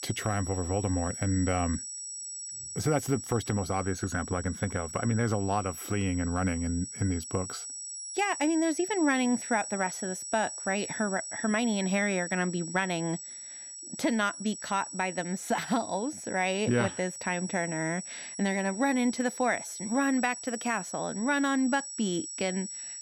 to triumph over Voldemort. And um. So that's the first and most obvious example I can think of. But, I mean, there's a lot of fleeing and running in, in these books. Yeah. I mean, there's even running throughout the rest of this book, right? Her- Hermione and Harry are going to be running to not be caught by themselves, right? Yeah. With this time turner. And they're going to run into the forest and run back to the castle and run on Buckbeak. And